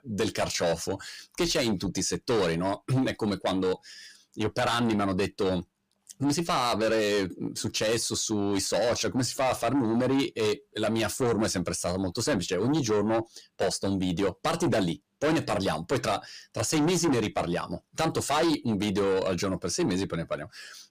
del carciofo che c'è in tutti i settori, no? È come quando io per anni mi hanno detto. Come si fa a avere successo sui social? Come si fa a fare numeri? E la mia forma è sempre stata molto semplice. Ogni giorno posta un video, parti da lì, poi ne parliamo. Poi tra, tra sei mesi ne riparliamo. Tanto fai un video al giorno per sei mesi, poi ne parliamo.